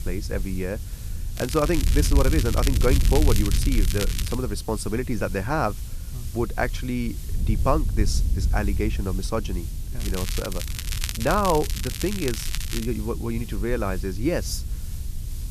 every year, and so I think this is what it is. And I think going forward, you would see the some of the responsibilities that they have mm-hmm. would actually debunk this this allegation of misogyny, yeah. you know whatsoever. Now the thing is, you, what, what you need to realize is yes.